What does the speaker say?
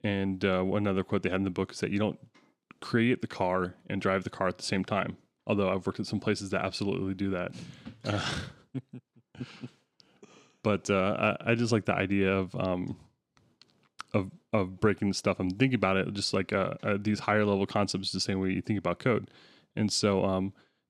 And uh, another quote they had in the book is that you don't create the car and drive the car at the same time. Although I've worked at some places that absolutely do that. Uh, but uh, I, I just like the idea of. Um, of, of breaking the stuff I'm thinking about it just like uh, uh, these higher level concepts the same way you think about code and so um,